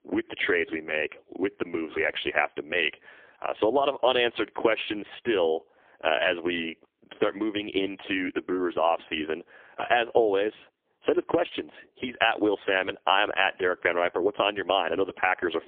with the trades we make, with the moves we actually have to make. Uh, so a lot of unanswered questions still uh, as we start moving into the brewers off-season. Uh, as always, send us questions. He's at Will Salmon. I'm at Derek Van Riper. What's on your mind? I know the Packers are